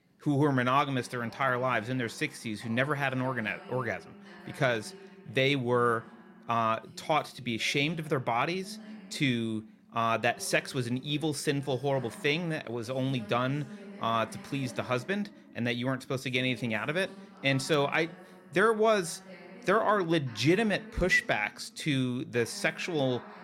who were monogamous their entire lives in their sixties who never had an organi- orgasm because they were. Uh, taught to be ashamed of their bodies, to uh, that sex was an evil, sinful, horrible thing that was only done uh, to please the husband, and that you weren't supposed to get anything out of it. And so, I there was there are legitimate pushbacks to the sexual